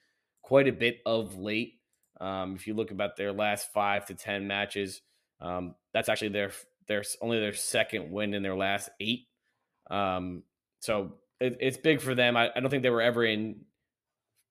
quite a bit of late um if you look about their last five to ten matches um that's actually their their's only their second win in their last eight um so it's big for them. I don't think they were ever in,